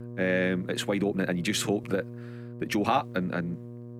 Um, it's wide open, and you just hope that, that Joe Hart and, and